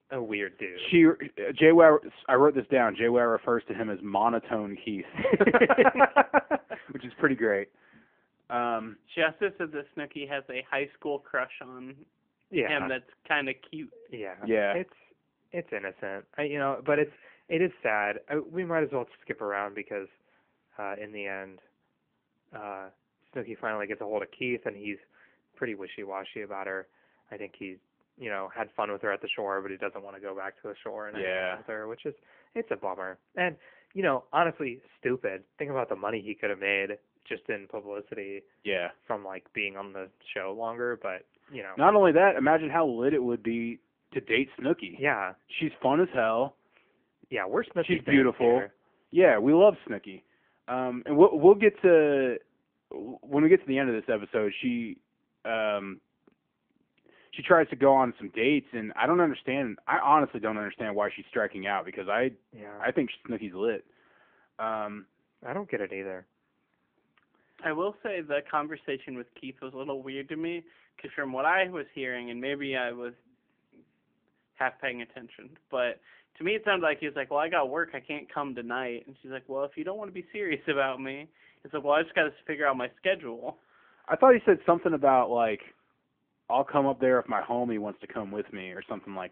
a weird dude. She re- Wow. Re- I wrote this down. Jay WoW refers to him as Monotone Keith. Which is pretty great. Um, she also said that Snooki has a high school crush on yeah. him. That's kind of cute. Yeah, yeah. It's it's innocent, I, you know. But it's it is sad. I, we might as well skip around because, uh, in the end, uh, Snooki finally gets a hold of Keith, and he's pretty wishy washy about her. I think he's you know had fun with her at the shore, but he doesn't want to go back to the shore and yeah with her, which is it's a bummer. And you know, honestly, stupid. Think about the money he could have made. Just in publicity. Yeah. From like being on the show longer, but you know not only that, imagine how lit it would be to date Snooky. Yeah. She's fun as hell. Yeah, we're snooky She's fans beautiful. Here. Yeah, we love Snooky. Um and we'll we'll get to when we get to the end of this episode, she um she tries to go on some dates and I don't understand I honestly don't understand why she's striking out because I yeah, I think Snooky's lit. Um I don't get it either i will say the conversation with keith was a little weird to me because from what i was hearing and maybe i was half paying attention but to me it sounded like he was like well i got work i can't come tonight and she's like well if you don't want to be serious about me it's like well i just got to figure out my schedule i thought he said something about like i'll come up there if my homie wants to come with me or something